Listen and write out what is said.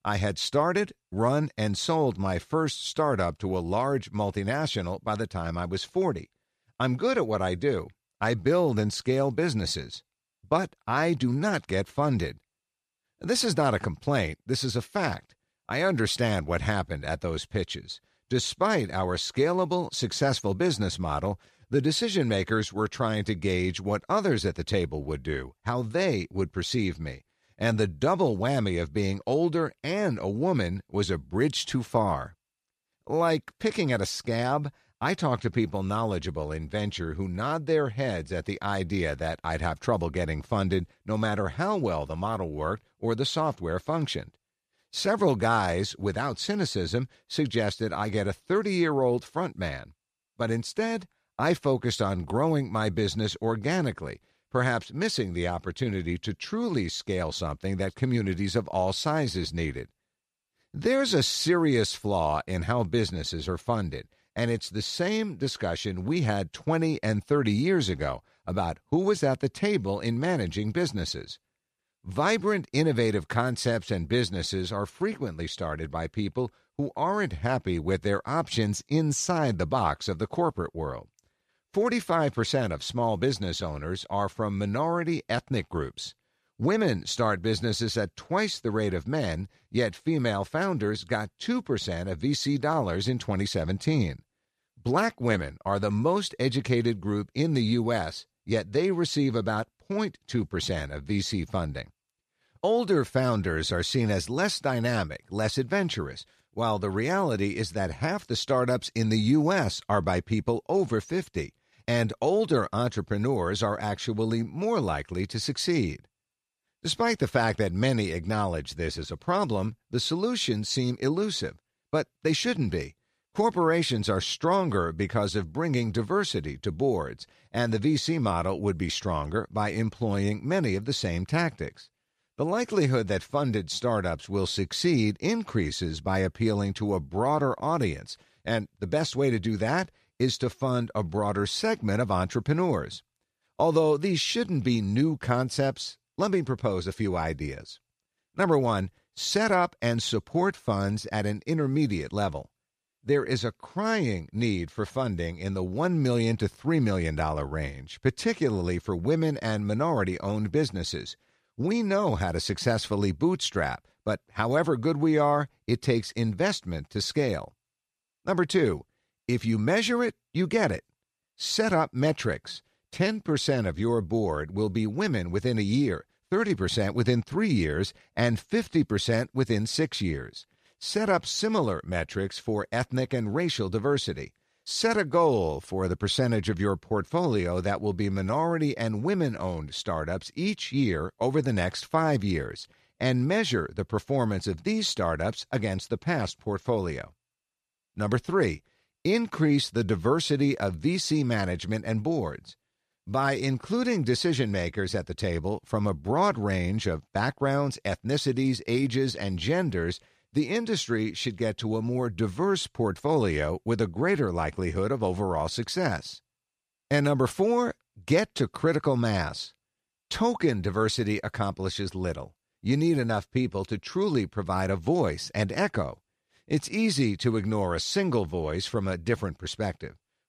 I had started, run, and sold my first startup to a large multinational by the time I was 40. I'm good at what I do. I build and scale businesses. But I do not get funded. This is not a complaint, this is a fact. I understand what happened at those pitches. Despite our scalable, successful business model, the decision makers were trying to gauge what others at the table would do, how they would perceive me, and the double whammy of being older and a woman was a bridge too far. Like picking at a scab, I talked to people knowledgeable in venture who nod their heads at the idea that I'd have trouble getting funded no matter how well the model worked or the software functioned. Several guys, without cynicism, suggested I get a 30-year-old frontman. But instead, I focused on growing my business organically, perhaps missing the opportunity to truly scale something that communities of all sizes needed. There's a serious flaw in how businesses are funded, and it's the same discussion we had 20 and 30 years ago about who was at the table in managing businesses. Vibrant innovative concepts and businesses are frequently started by people who aren't happy with their options inside the box of the corporate world. Forty five percent of small business owners are from minority ethnic groups. Women start businesses at twice the rate of men, yet, female founders got two percent of VC dollars in 2017. Black women are the most educated group in the U.S., yet, they receive about 0.2% of vc funding older founders are seen as less dynamic less adventurous while the reality is that half the startups in the us are by people over 50 and older entrepreneurs are actually more likely to succeed despite the fact that many acknowledge this as a problem the solutions seem elusive but they shouldn't be Corporations are stronger because of bringing diversity to boards, and the VC model would be stronger by employing many of the same tactics. The likelihood that funded startups will succeed increases by appealing to a broader audience, and the best way to do that is to fund a broader segment of entrepreneurs. Although these shouldn't be new concepts, let me propose a few ideas. Number one, set up and support funds at an intermediate level. There is a crying need for funding in the 1 million to 3 million dollar range, particularly for women and minority-owned businesses. We know how to successfully bootstrap, but however good we are, it takes investment to scale. Number 2, if you measure it, you get it. Set up metrics. 10% of your board will be women within a year, 30% within 3 years, and 50% within 6 years. Set up similar metrics for ethnic and racial diversity. Set a goal for the percentage of your portfolio that will be minority and women owned startups each year over the next five years, and measure the performance of these startups against the past portfolio. Number three, increase the diversity of VC management and boards. By including decision makers at the table from a broad range of backgrounds, ethnicities, ages, and genders, the industry should get to a more diverse portfolio with a greater likelihood of overall success. And number four, get to critical mass. Token diversity accomplishes little. You need enough people to truly provide a voice and echo. It's easy to ignore a single voice from a different perspective.